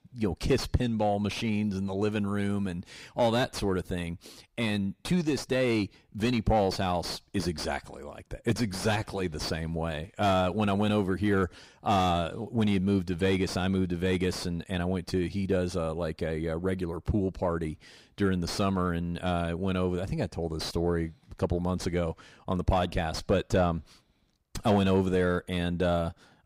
you know, kiss pinball machines in the living room and all that sort of thing. And to this day, Vinnie Paul's house is exactly like that. It's exactly the same way. Uh, when I went over here, uh, when he had moved to Vegas, I moved to Vegas and, and I went to, he does, a, like a, a regular pool party during the summer and, uh, went over, I think I told this story a couple of months ago on the podcast, but, um, I went over there and, uh,